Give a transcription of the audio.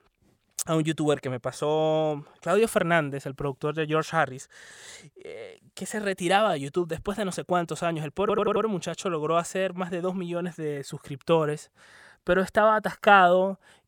a un youtuber que me pasó, Claudio Fernández, el productor de George Harris, eh, que se retiraba de YouTube después de no sé cuántos años. El pobre muchacho logró hacer más de 2 millones de suscriptores, pero estaba atascado